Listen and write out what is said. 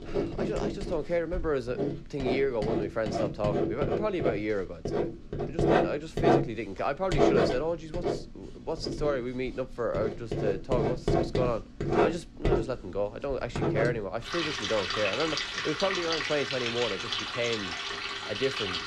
I just I just don't care. I remember as a thing a year ago, one of my friends stopped talking to me. probably about a year ago, I'd say I just did. I just physically didn't care. I probably should have said, "Oh, geez, what's what's the story? Are we meeting up for or just to talk. What's what's going on?" I just no, I just let them go. I don't actually care anymore. I physically don't care. I remember it was probably around twenty twenty one. I just became a different.